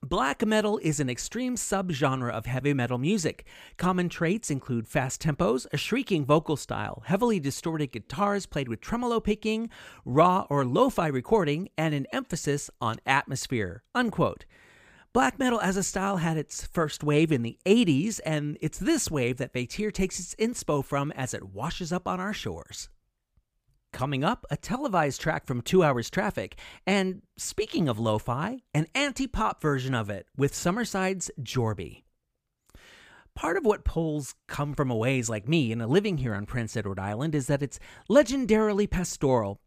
black metal is an extreme subgenre of heavy metal music common traits include fast tempos a shrieking vocal style heavily distorted guitars played with tremolo picking raw or lo-fi recording and an emphasis on atmosphere Unquote. Black metal as a style had its first wave in the 80s, and it's this wave that Vaitir takes its inspo from as it washes up on our shores. Coming up, a televised track from Two Hours Traffic, and speaking of lo fi, an anti pop version of it with Summerside's Jorby. Part of what pulls come from a ways like me in a living here on Prince Edward Island is that it's legendarily pastoral.